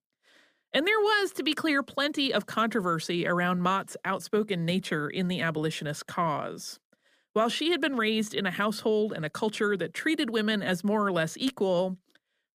And there was, to be clear, plenty of controversy around Mott's outspoken nature in the abolitionist cause. While she had been raised in a household and a culture that treated women as more or less equal,